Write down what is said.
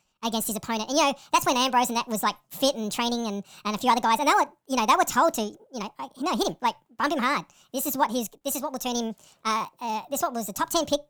against his opponent. And you know, that's when Ambrose and that was like fit and training, and and a few other guys, and they were you know they were told to you know you no know, hit him like bump him hard. This is what he's. This is what will turn him. Uh, uh, this what was the top ten pick